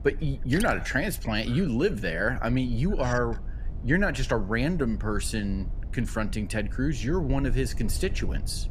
but you're not a transplant. You live there. I mean, you are. You're not just a random person confronting Ted Cruz. You're one of his constituents.